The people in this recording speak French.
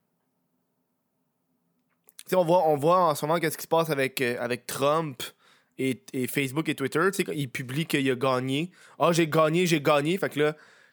On voit, on voit en ce moment qu'est-ce qui se passe avec, avec Trump et, et Facebook et Twitter. Il publie qu'il a gagné. Ah, oh, j'ai gagné, j'ai gagné. Fait que là,